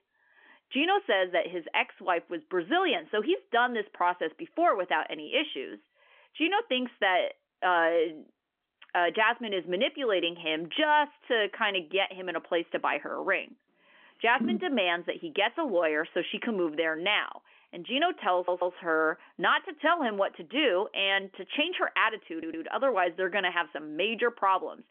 gino says that his ex-wife was brazilian so he's done this process before without any issues gino thinks that uh, uh, jasmine is manipulating him just to kind of get him in a place to buy her a ring jasmine demands that he gets a lawyer so she can move there now and Gino tells her not to tell him what to do and to change her attitude otherwise they're going to have some major problems